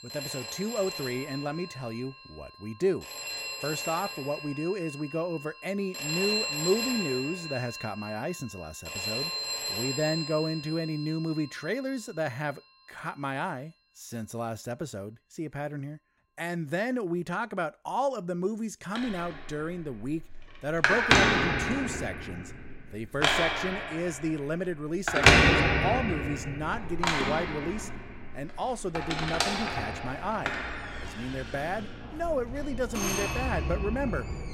with episode 203. And let me tell you what we do. First off, what we do is we go over any new movie news that has caught my eye since the last episode. We then go into any new movie trailers that have caught my eye since the last episode. See a pattern here? And then we talk about all of the movies coming out during the week. That are broken up into two sections. The first section is the limited release section. Those are all movies not getting a wide release, and also that did nothing to catch my eye. Doesn't mean they're bad. No, it really doesn't mean they're bad. But remember,